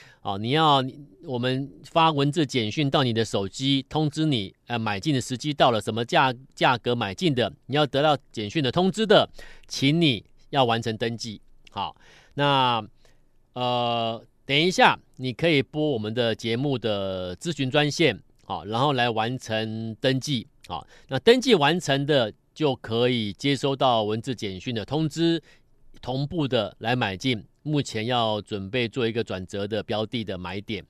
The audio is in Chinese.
啊，你要我们发文字简讯到你的手机通知你，呃，买进的时机到了，什么价价格买进的，你要得到简讯的通知的，请你要完成登记好。那，呃，等一下，你可以拨我们的节目的咨询专线，好，然后来完成登记，好，那登记完成的就可以接收到文字简讯的通知，同步的来买进。目前要准备做一个转折的标的的买点